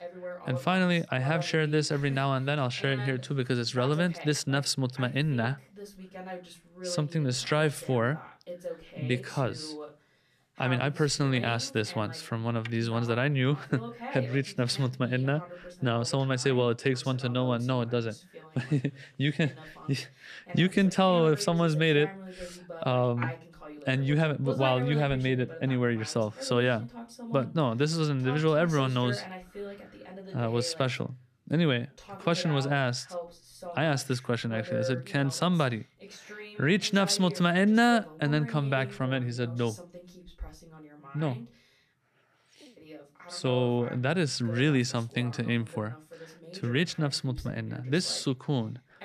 And finally, I have shared this every now and then, I'll share it here too because it's relevant. This nafs mutma'inna, something to strive for because. I mean I personally asked this once from one of these ones that I knew had reached nafs mutma'inna now someone might say well it takes one to know one no it doesn't but you can you can tell if someone's made it um, and you haven't while well, you haven't made it anywhere yourself so yeah but no this is an individual everyone knows uh, was special anyway the question was asked I asked this question actually I said can somebody reach nafs mutma'inna and then come back from it he said no no So that is really something to aim for To reach nafs mutma'inna This sukoon